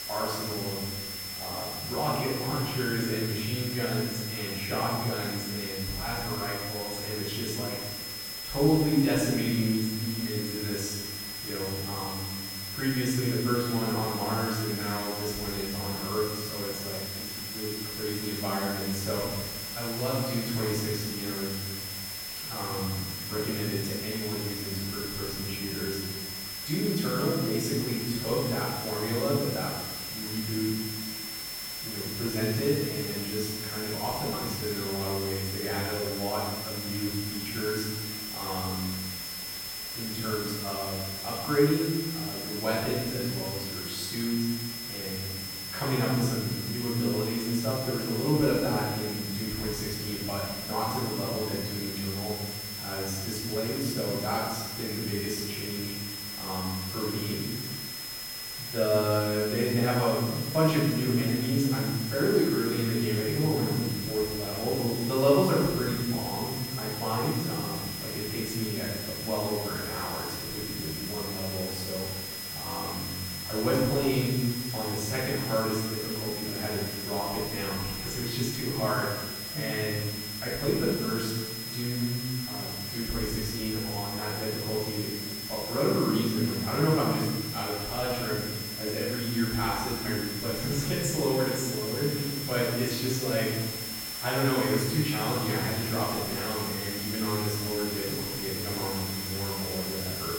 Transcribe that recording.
arsenal of uh, rocket launchers and machine guns and shotguns and plasma rifles and it's just like totally decimating these demons in this you know um, previously the first one on mars and now this one is on earth so it's like these really crazy environments so i love doom 2016 and i would um, recommend it to anyone who's into first person shooters doom eternal basically took that formula that that reboot you know presented and just kind of optimized it in a lot of ways they added a lot of new features um, in terms of upgrading uh, your weapons as well as your suit and Coming up with some new abilities and stuff. There was a little bit of that in Doom 2016, but not to the level that Doom Eternal has displayed. So that's been the biggest change um, for me. The they they have a bunch of new enemies. I'm fairly early in the game. I think I'm only on the fourth level. The the levels are pretty long, I find. Um, Like it takes me at like well over an hour to complete even one level. So um, I was playing on the second hardest difficulty but i had to drop it down because it was just too hard and i played the first doom uh, doom 2016 on that difficulty but for whatever reason like i don't know if i'm just out of touch or i'm as every year passes my reflexes get slower and slower but it's just like I don't know, it was too challenging, I had to drop it down, and even on this lower difficulty, I think I'm on, like, normal or whatever,